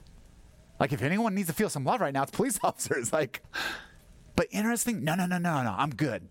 Like if anyone needs to feel some love right now, it's police officers. Like but interesting? No, no, no, no, no. I'm good.